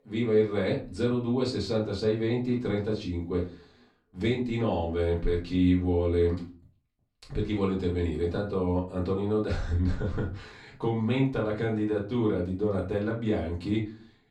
viva il Re. 02 66 20 35 29. Per, per chi vuole intervenire, intanto Antonino Dan commenta la candidatura di Donatella Bianchi.